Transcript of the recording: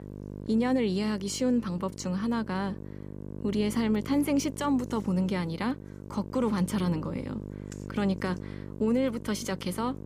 인연을 이해하기 쉬운 방법 중 하나가 우리의 삶을 탄생 시점부터 보는 게 아니라. 거꾸로 관찰하는 거예요. 그러니까, 오늘부터 시작해서,